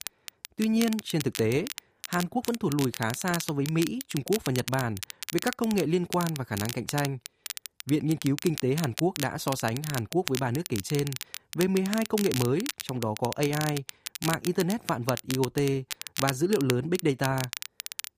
Tuy nhiên, trên thực tế, Hàn Quốc vẫn thụt lùi khá xa so với Mỹ, Trung Quốc và Nhật Bản về các công nghệ liên quan và khả năng cạnh tranh. Viện Nghiên cứu Kinh tế Hàn Quốc đã so sánh Hàn Quốc với ba nước kể trên về 12 công nghệ mới, trong đó có AI, mạng Internet vạn vật IoT, và dữ liệu lớn Big Data.